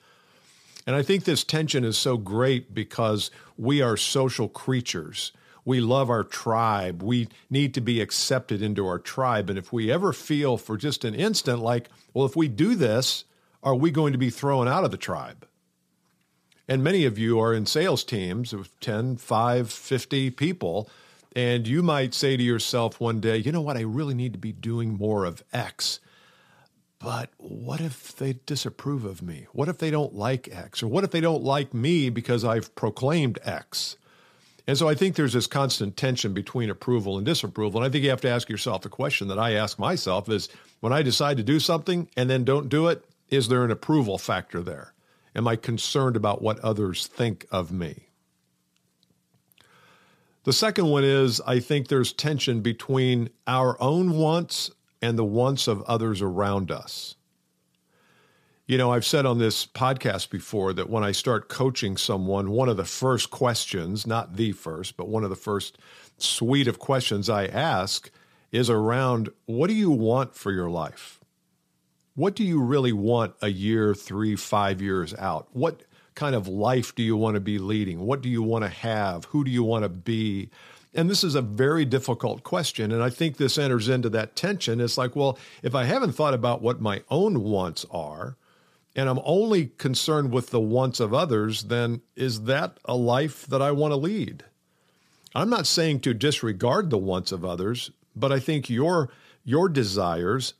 And I think this tension is so great because we are social creatures. We love our tribe. We need to be accepted into our tribe. And if we ever feel for just an instant like, well, if we do this, are we going to be thrown out of the tribe? And many of you are in sales teams of 10, 5, 50 people. And you might say to yourself one day, you know what? I really need to be doing more of X. But what if they disapprove of me? What if they don't like X? Or what if they don't like me because I've proclaimed X? And so I think there's this constant tension between approval and disapproval. And I think you have to ask yourself the question that I ask myself is, when I decide to do something and then don't do it, is there an approval factor there? Am I concerned about what others think of me? The second one is I think there's tension between our own wants and the wants of others around us. You know, I've said on this podcast before that when I start coaching someone, one of the first questions, not the first, but one of the first suite of questions I ask is around, what do you want for your life? What do you really want a year, three, five years out? What kind of life do you want to be leading? What do you want to have? Who do you want to be? And this is a very difficult question. And I think this enters into that tension. It's like, well, if I haven't thought about what my own wants are, and i'm only concerned with the wants of others then is that a life that i want to lead i'm not saying to disregard the wants of others but i think your your desires